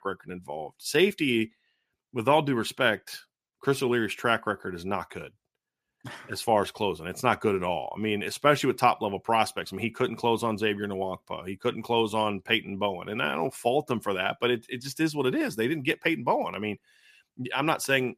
record involved. Safety, with all due respect, Chris O'Leary's track record is not good as far as closing. It's not good at all. I mean, especially with top level prospects. I mean, he couldn't close on Xavier Nwokpa. he couldn't close on Peyton Bowen. And I don't fault them for that, but it it just is what it is. They didn't get Peyton Bowen. I mean I'm not saying,